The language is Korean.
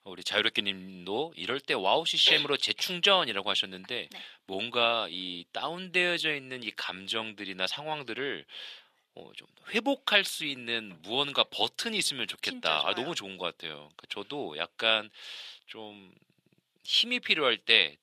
우리 자유롭게 님도 이럴 때 와우 CCM으로 재충전이라고 하셨는데, 네. 뭔가 이 다운되어져 있는 이 감정들이나 상황들을 어좀 회복할 수 있는 무언가 버튼이 있으면 좋겠다. 아, 너무 좋은 것 같아요. 그니까 저도 약간 좀 힘이 필요할 때